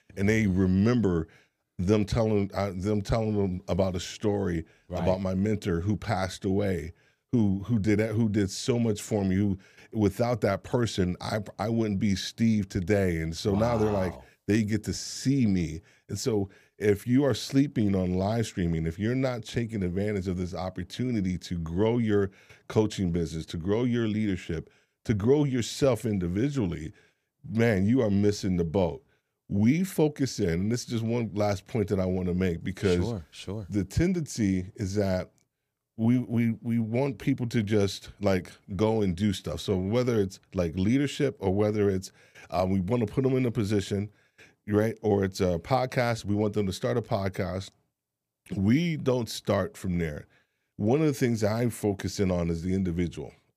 and they remember them telling uh, them telling them about a story right. about my mentor who passed away. Who, who did Who did so much for me? Who, without that person, I, I wouldn't be Steve today. And so wow. now they're like, they get to see me. And so if you are sleeping on live streaming, if you're not taking advantage of this opportunity to grow your coaching business, to grow your leadership, to grow yourself individually, man, you are missing the boat. We focus in, and this is just one last point that I wanna make because sure, sure. the tendency is that. We we we want people to just like go and do stuff. So whether it's like leadership or whether it's uh, we want to put them in a position, right? Or it's a podcast. We want them to start a podcast. We don't start from there. One of the things I'm focusing on is the individual